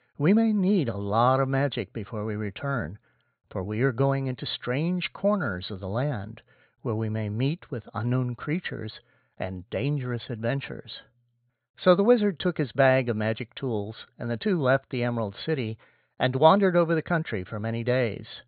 we may need a lot of magic before we return, for we are going into strange corners of the land where we may meet with unknown creatures and dangerous adventures. So the wizard took his bag of magic tools and the two left the Emerald City and wandered over the country for many days,